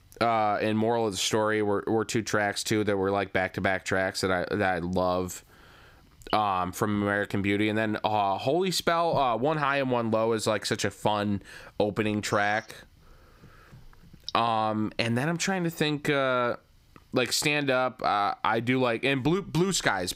Uh, and moral of the story were, were two tracks too. that were like back to back tracks that I, that I love, um, from American beauty. And then, uh, holy spell, uh, one high and one low is like such a fun opening track. Um, and then I'm trying to think, uh, like stand up. Uh, I do like and blue, blue skies.